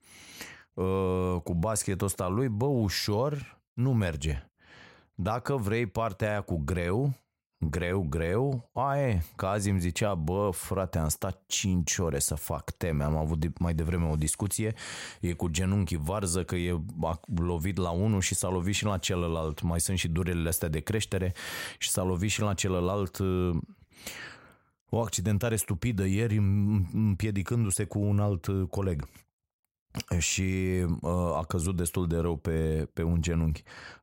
cu basketul ăsta lui, bă, ușor nu merge. Dacă vrei partea aia cu greu, greu, greu. Aia, cazim îmi zicea, bă, frate, am stat 5 ore să fac teme. Am avut mai devreme o discuție. E cu genunchi varză că e lovit la unul și s-a lovit și la celălalt. Mai sunt și durerile astea de creștere și s-a lovit și la celălalt o accidentare stupidă ieri împiedicându-se cu un alt coleg și uh, a căzut destul de rău pe, pe un genunchi